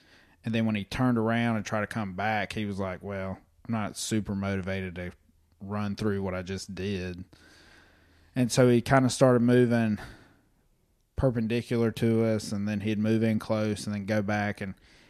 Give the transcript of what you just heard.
And then when he turned around and tried to come back, he was like, Well, I'm not super motivated to run through what I just did. And so he kinda started moving perpendicular to us and then he'd move in close and then go back and